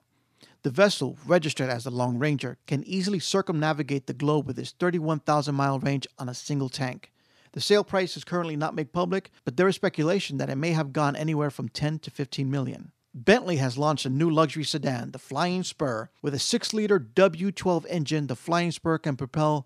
The vessel, registered as the Long Ranger, can easily circumnavigate the globe with its 31,000 mile range on a single tank. The sale price is currently not made public, but there is speculation that it may have gone anywhere from 10 to 15 million bentley has launched a new luxury sedan the flying spur with a six-liter w12 engine the flying spur can propel